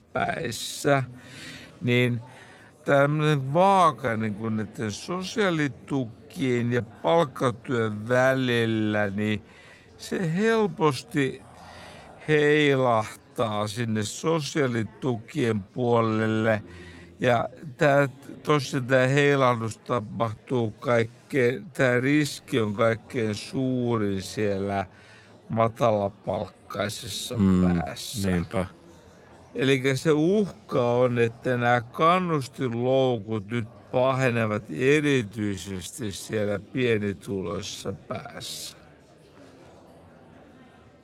päissä, niin tämmöinen vaaka niin kuin näiden sosiaalitukien ja palkkatyön välillä, niin se helposti heilahtaa sinne sosiaalitukien puolelle. Ja tämä, tosiaan tämä heilahdus tapahtuu, kaikkein, tämä riski on kaikkein suurin siellä matalapalkkaisessa päässä. Mm, niinpä. Eli se uhka on, että nämä kannustinloukut nyt pahenevat erityisesti siellä pienituloissa päässä.